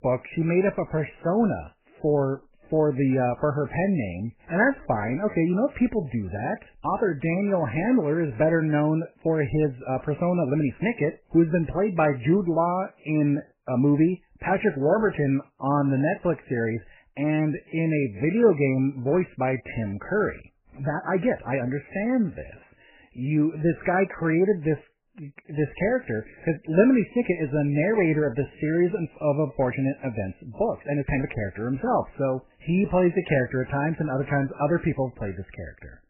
book. She made up a persona for for the uh for her pen name, and that's fine. Okay, you know what people do that. Author Daniel Handler is better known for his uh, persona Lemony Snicket, who has been played by Jude Law in a movie, Patrick Warburton on the Netflix series, and in a video game voiced by Tim Curry. That I get, I understand this. You this guy created this this character because Lemony Snicket is a narrator of the series of unfortunate events books and is kind of a character himself so he plays a character at times and other times other people have played this character